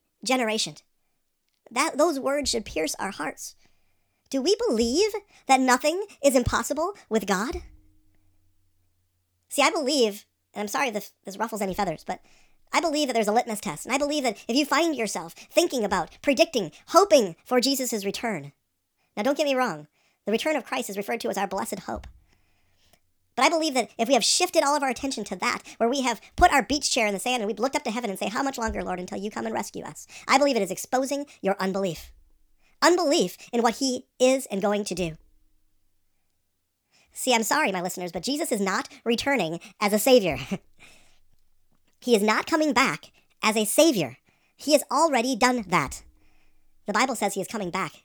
that those words should pierce our hearts do we believe that nothing is impossible with god see i believe and i'm sorry if this ruffles any feathers but i believe that there's a litmus test and i believe that if you find yourself thinking about predicting hoping for jesus return now don't get me wrong. The return of Christ is referred to as our blessed hope. But I believe that if we have shifted all of our attention to that, where we have put our beach chair in the sand and we've looked up to heaven and say, How much longer, Lord, until you come and rescue us? I believe it is exposing your unbelief. Unbelief in what he is and going to do. See, I'm sorry, my listeners, but Jesus is not returning as a savior. he is not coming back as a savior. He has already done that. The Bible says he is coming back